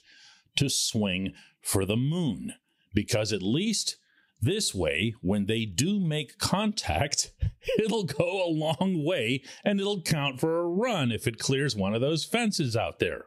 to swing for the moon because at least. This way, when they do make contact, it'll go a long way and it'll count for a run if it clears one of those fences out there.